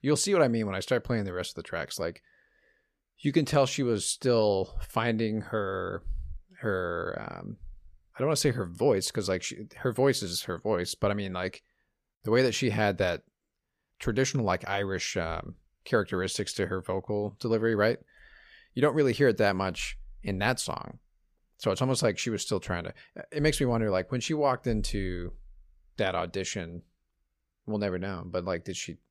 you'll see what i mean when i start playing the rest of the tracks like you can tell she was still finding her her um i don't want to say her voice because like she, her voice is her voice but i mean like the way that she had that traditional like irish um characteristics to her vocal delivery right you don't really hear it that much in that song so it's almost like she was still trying to it makes me wonder like when she walked into that audition we'll never know but like did she